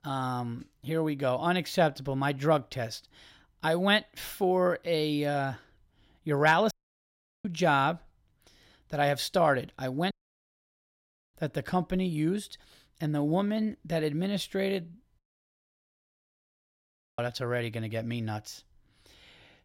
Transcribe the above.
Um. Here we go. Unacceptable. My drug test. I went for a uh, uralysis new job that I have started. I went that the company used, and the woman that administrated that's already going to get me nuts.